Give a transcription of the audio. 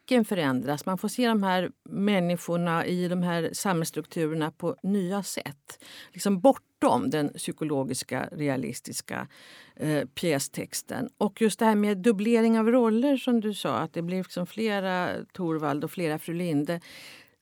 förändras. Man får se de här människorna i de här samhällsstrukturerna på nya sätt. Liksom bort den psykologiska realistiska eh, pjästexten. Och just det här med dubblering av roller, som du sa att det blir liksom flera Torvald och flera fru